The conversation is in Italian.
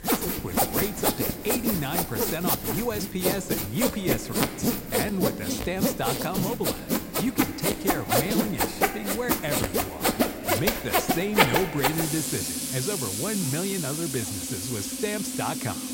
with rates up to 89% off USPS and UPS rates. And with the Stamps.com mobile app, you can take care of mailing and shipping wherever you are. Make the same no brainer decision as over 1 million other businesses with Stamps.com.